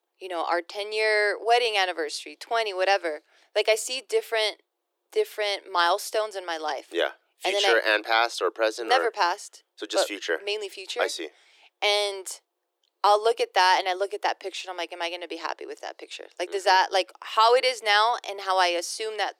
you know, our ten year wedding anniversary, twenty, whatever. Like I see different different milestones in my life. Yeah. Future and, I, and past or present. Never past. So just but future. Mainly future. I see. And I'll look at that and I look at that picture and I'm like, am I gonna be happy with that picture? Like mm-hmm. does that like how it is now and how I assume that